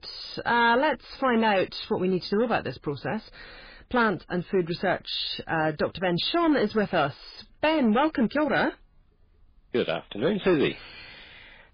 Uh, let's find out what we need to know about this process. Plant and food research, uh, Dr. Ben Sean is with us. Ben, welcome. Kia ora. Good afternoon, Susie.